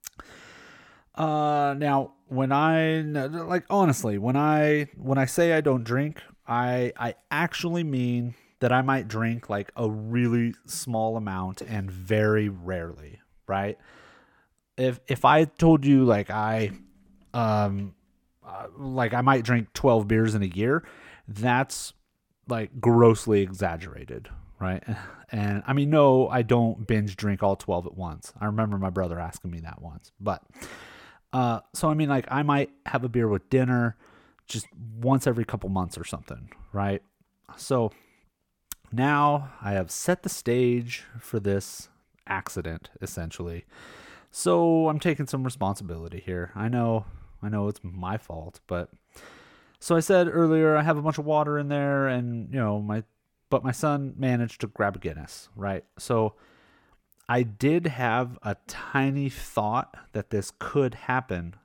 now when i like honestly when i when i say i don't drink i i actually mean that i might drink like a really small amount and very rarely right if if i told you like i um uh, like i might drink 12 beers in a year that's like grossly exaggerated right and i mean no i don't binge drink all 12 at once i remember my brother asking me that once but uh so i mean like i might have a beer with dinner just once every couple months or something right so now i have set the stage for this accident essentially so i'm taking some responsibility here i know I know it's my fault, but so I said earlier I have a bunch of water in there, and you know my, but my son managed to grab a Guinness, right? So I did have a tiny thought that this could happen,